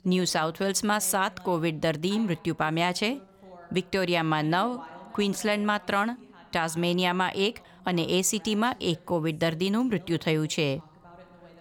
new સાઉથવેલ્સમાં સાત Covid દર્દી મૃત્યુ પામ્યા છે વિક્ટોરિયામાં નવ ક્વિન્સલેન્ડમાં ત્રણ ટાઝમેનિયામાં એક અને એ સીટીમાં એક કોવિડ દર્દીનું મૃત્યુ થયું છે